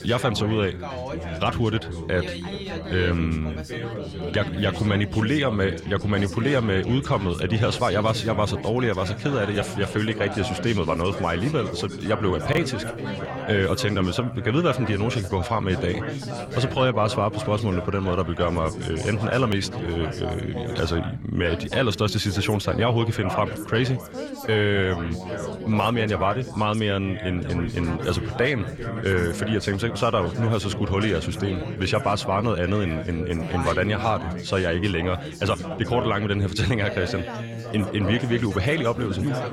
jeg fandt så ud af ret hurtigt at øh, jeg, jeg, kunne manipulere med, jeg kunne manipulere med udkommet af de her svar. Jeg var, jeg var så dårlig, jeg var så ked af det. Jeg, jeg følte ikke rigtigt, at systemet var noget for mig alligevel. Så jeg blev apatisk øh, og tænkte, jamen, så kan vi vide, hvilken diagnose jeg kan gå frem med i dag. Og så prøvede jeg bare at svare på spørgsmålene på den måde, der ville gøre mig øh, enten allermest, øh, øh, altså med de allerstørste situationstegn, jeg overhovedet kan finde frem. Crazy. Øh, meget mere end jeg var det. Meget mere end, end, end, end altså på dagen Øh, fordi jeg tænkte, så er der jo, nu har jeg så skudt hul i jeres system. Hvis jeg bare svarer noget andet, end, end, end, end, end hvordan jeg har det, så er jeg ikke længere... Altså, det korte kort og langt med den her fortælling her, Christian. En, en virkelig, virkelig ubehagelig oplevelse,